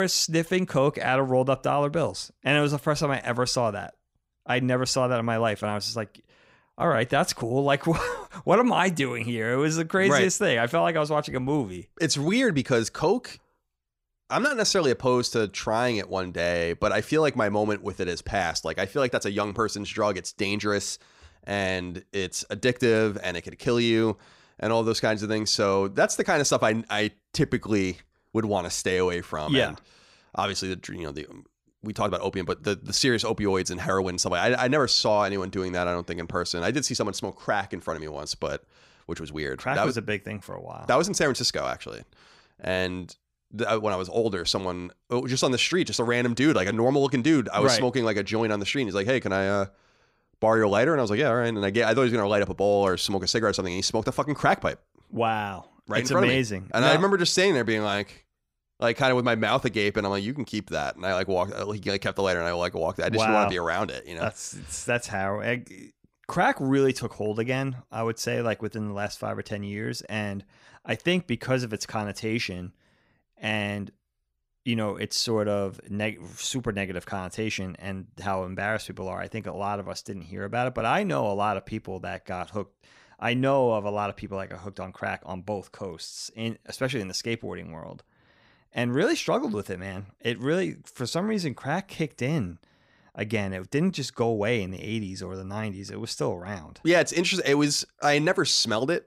sniffing Coke out of rolled up dollar bills. And it was the first time I ever saw that. I never saw that in my life. And I was just like, all right, that's cool. Like, what am I doing here? It was the craziest right. thing. I felt like I was watching a movie. It's weird because Coke, I'm not necessarily opposed to trying it one day, but I feel like my moment with it has passed. Like, I feel like that's a young person's drug. It's dangerous and it's addictive and it could kill you and all those kinds of things. So that's the kind of stuff I I typically would want to stay away from. Yeah, and obviously the you know the. We Talked about opium, but the, the serious opioids and heroin, and stuff. I, I never saw anyone doing that. I don't think in person. I did see someone smoke crack in front of me once, but which was weird. Crack that was a big thing for a while. That was in San Francisco, actually. And th- when I was older, someone was just on the street, just a random dude, like a normal looking dude, I was right. smoking like a joint on the street. And he's like, Hey, can I uh borrow your lighter? And I was like, Yeah, all right. And I, get, I thought he was gonna light up a bowl or smoke a cigarette or something. And He smoked a fucking crack pipe. Wow, right? It's in front amazing. Of me. And no. I remember just standing there being like, like, kind of with my mouth agape, and I'm like, you can keep that. And I like, walked, I like kept the lighter, and I like, walked. I just wow. didn't want to be around it, you know? That's, that's how I, crack really took hold again, I would say, like within the last five or 10 years. And I think because of its connotation and, you know, its sort of neg- super negative connotation and how embarrassed people are, I think a lot of us didn't hear about it. But I know a lot of people that got hooked. I know of a lot of people that got hooked on crack on both coasts, in, especially in the skateboarding world. And really struggled with it, man. It really, for some reason, crack kicked in again. It didn't just go away in the 80s or the 90s. It was still around. Yeah, it's interesting. It was. I never smelled it,